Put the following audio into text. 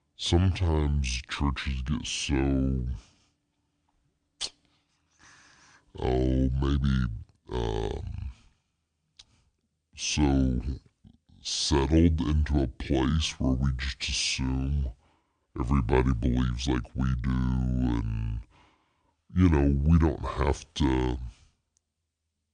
sometimes churches get so oh maybe um, so settled into a place where we just assume everybody believes like we do and you know we don't have to